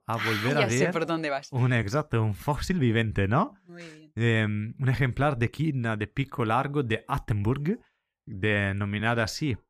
volver a. volver ah, ya a sé por dónde vas? Un, exacto, un fósil vivente, ¿no? Muy bien. Eh, un ejemplar de quina de pico largo de Attenburg, denominada así